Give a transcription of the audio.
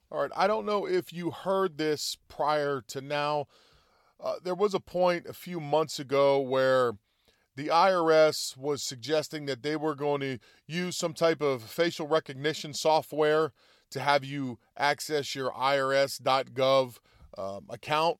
all right i don't know if you heard this prior to now uh, there was a point a few months ago where the irs was suggesting that they were going to use some type of facial recognition software to have you access your irs.gov um, account